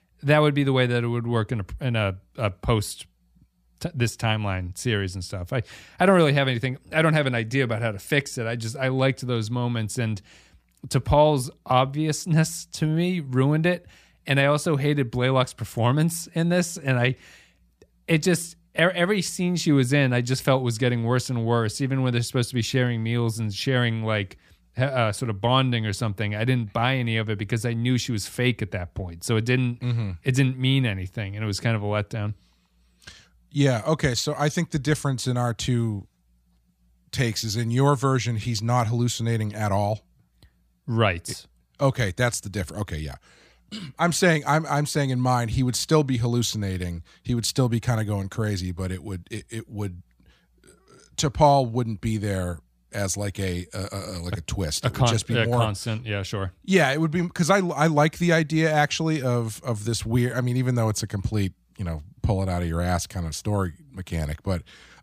That would be the way that it would work in a, in a, a post t- this timeline series and stuff. I, I don't really have anything. I don't have an idea about how to fix it. I just I liked those moments, and to Paul's obviousness to me ruined it. And I also hated Blaylock's performance in this, and I it just every scene she was in i just felt was getting worse and worse even when they're supposed to be sharing meals and sharing like uh, sort of bonding or something i didn't buy any of it because i knew she was fake at that point so it didn't mm-hmm. it didn't mean anything and it was kind of a letdown yeah okay so i think the difference in our two takes is in your version he's not hallucinating at all right it, okay that's the difference okay yeah I'm saying I'm I'm saying in mind he would still be hallucinating he would still be kind of going crazy but it would it it would to Paul wouldn't be there as like a, a, a like a, a twist it a would con- just be a more constant yeah sure yeah it would be cuz I I like the idea actually of of this weird I mean even though it's a complete you know Pull it out of your ass, kind of story mechanic. But